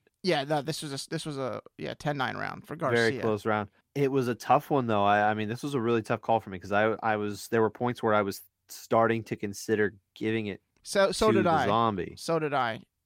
Yeah, no, this was a this was a yeah 10-9 round for Garcia. Very close round. It was a tough one though. I, I mean, this was a really tough call for me because I I was there were points where I was starting to consider giving it so so to did the I zombie. So did I.